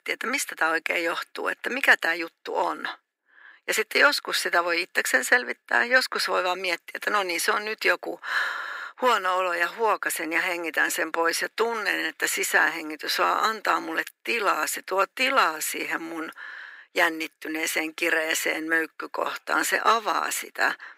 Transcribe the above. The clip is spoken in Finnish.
että mistä tämä oikein johtuu, että mikä tämä juttu on. Ja sitten joskus sitä voi itsekseen selvittää, joskus voi vaan miettiä, että no niin, se on nyt joku... Huono olo ja huokasen ja hengitän sen pois ja tunnen, että sisäänhengitys saa antaa mulle tilaa. Se tuo tilaa siihen mun jännittyneeseen kireeseen möykkykohtaan. Se avaa sitä